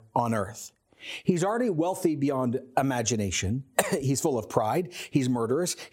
on earth. He's already wealthy beyond imagination. He's full of pride. He's murderous.